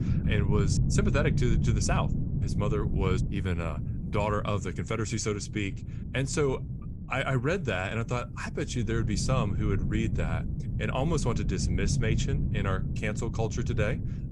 and was sympathetic to to the South, his mother was even a daughter of the Confederacy, so to speak. And so, I, I read that and I thought, I bet you there would be some who would read that and almost want to dismiss Machen in our cancel culture today